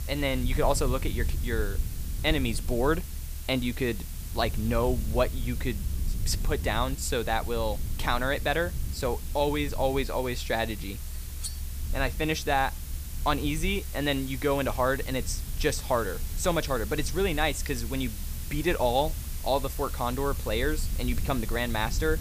and then you could also look at your your enemy's board and you could like know what you could put down so that will counter it better so always always always strategy and I finished that on easy and then you go into hard and it's just harder so much harder but it's really nice because when you beat it all all the fort condor players and you become the grandmaster